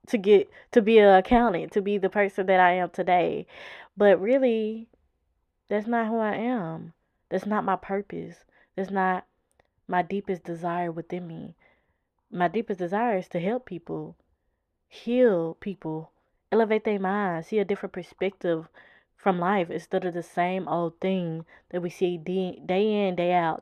to get to be an accountant, to be the person that I am today. But really, that's not who I am. That's not my purpose. That's not my deepest desire within me. My deepest desire is to help people, heal people, elevate their minds, see a different perspective. From life instead of the same old thing that we see day in, day out